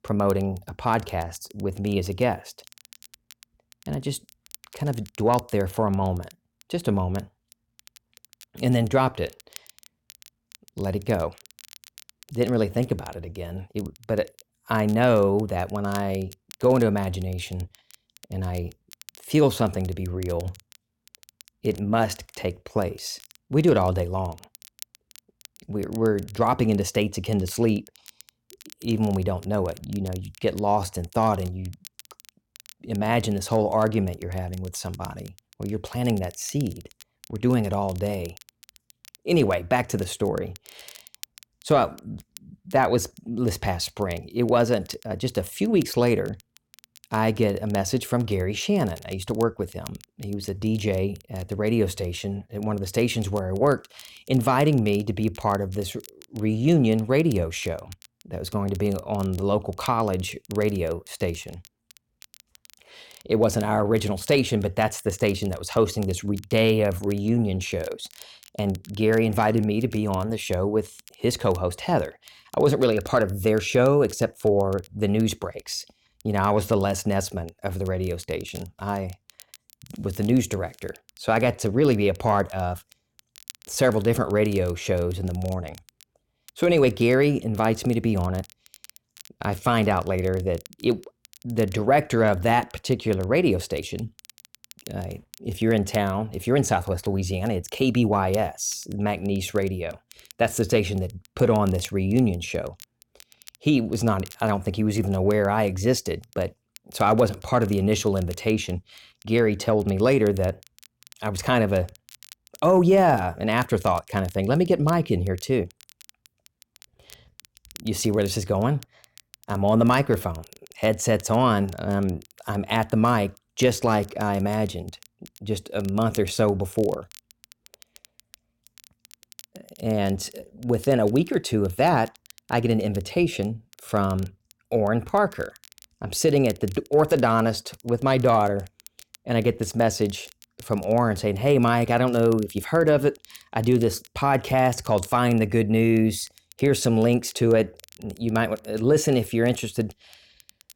promoting a podcast with me as a guest. And I just kind of dwelt there for a moment, just a moment. And then dropped it. Let it go. Didn't really think about it again, it, but it, I know that when I go into imagination and I Feel something to be real It must take place. We do it all day long we're, we're dropping into states akin to sleep even when we don't know it, you know, you get lost in thought and you Imagine this whole argument you're having with somebody or well, you're planting that seed. We're doing it all day Anyway back to the story so I, that was this past spring. It wasn't uh, just a few weeks later, I get a message from Gary Shannon. I used to work with him. He was a DJ at the radio station, at one of the stations where I worked, inviting me to be a part of this reunion radio show that was going to be on the local college radio station. It wasn't our original station, but that's the station that was hosting this re- day of reunion shows. And Gary invited me to be on the show with his co-host Heather. I wasn't really a part of their show except for the news breaks. You know, I was the Les Nessman of the radio station. I was the news director, so I got to really be a part of several different radio shows in the morning. So anyway, Gary invites me to be on it. I find out later that it. The director of that particular radio station, uh, if you're in town, if you're in southwest Louisiana, it's KBYS, MacNeice Radio. That's the station that put on this reunion show. He was not, I don't think he was even aware I existed, but so I wasn't part of the initial invitation. Gary told me later that I was kind of a, oh yeah, an afterthought kind of thing. Let me get Mike in here too. You see where this is going? I'm on the microphone. Headsets on, um, I'm at the mic just like I imagined just a month or so before. And within a week or two of that, I get an invitation from Orrin Parker. I'm sitting at the d- orthodontist with my daughter, and I get this message from Orrin saying, Hey, Mike, I don't know if you've heard of it. I do this podcast called Find the Good News. Here's some links to it. You might w- listen if you're interested.